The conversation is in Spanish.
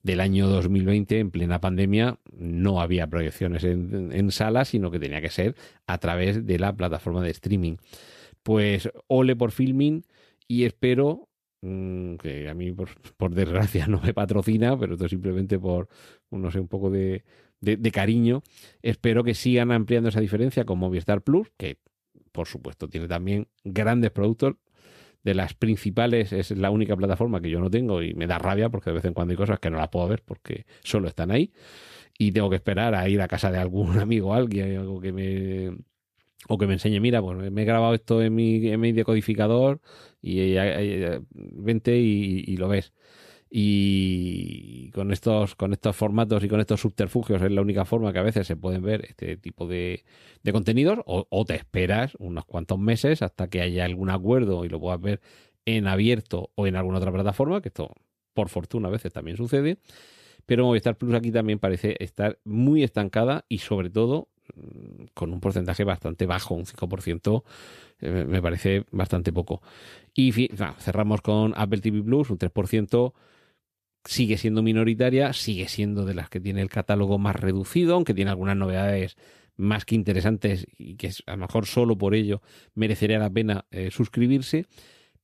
del año 2020, en plena pandemia, no había proyecciones en, en sala, sino que tenía que ser a través de la plataforma de streaming. Pues, ole por filming y espero, mmm, que a mí por, por desgracia no me patrocina, pero esto simplemente por, no sé, un poco de, de, de cariño, espero que sigan ampliando esa diferencia con Movistar Plus, que. Por supuesto, tiene también grandes productos de las principales. Es la única plataforma que yo no tengo y me da rabia porque de vez en cuando hay cosas que no las puedo ver porque solo están ahí y tengo que esperar a ir a casa de algún amigo o alguien algo que me... o que me enseñe. Mira, pues me he grabado esto en mi decodificador y vente y lo ves. Y con estos, con estos formatos y con estos subterfugios, es la única forma que a veces se pueden ver este tipo de, de contenidos, o, o te esperas unos cuantos meses hasta que haya algún acuerdo y lo puedas ver en abierto o en alguna otra plataforma, que esto por fortuna a veces también sucede. Pero Movistar Plus aquí también parece estar muy estancada y sobre todo con un porcentaje bastante bajo, un 5% me parece bastante poco. Y bueno, cerramos con Apple TV Plus, un 3%. Sigue siendo minoritaria, sigue siendo de las que tiene el catálogo más reducido, aunque tiene algunas novedades más que interesantes y que a lo mejor solo por ello merecería la pena eh, suscribirse.